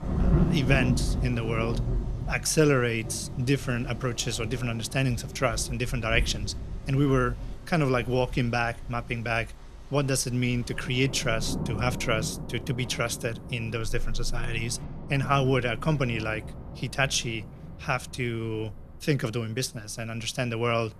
uh, events in the world accelerates different approaches or different understandings of trust in different directions and we were kind of like walking back mapping back what does it mean to create trust to have trust to, to be trusted in those different societies and how would a company like hitachi have to think of doing business and understand the world